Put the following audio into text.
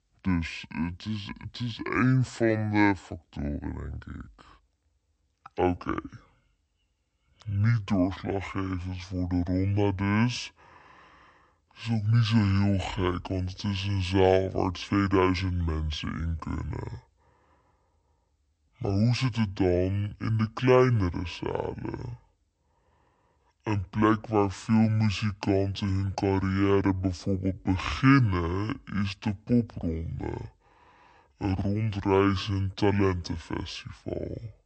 dus het is, het is een van de factoren, denk ik. Oké, okay. niet doorslaggevend voor de ronda dus. Het is ook niet zo heel gek, want het is een zaal waar 2000 mensen in kunnen. Maar hoe zit het dan in de kleinere zalen? Een plek waar veel muzikanten hun carrière bijvoorbeeld beginnen, is de Popronde, een rondreizend talentenfestival.